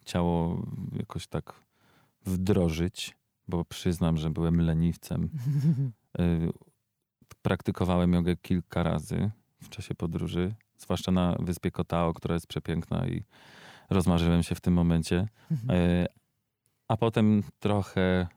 ciało jakoś tak wdrożyć, bo przyznam, że byłem leniwcem. Y, praktykowałem jogę kilka razy w czasie podróży. Zwłaszcza na wyspie Kotao, która jest przepiękna, i rozmarzyłem się w tym momencie. Mhm. E, a potem trochę,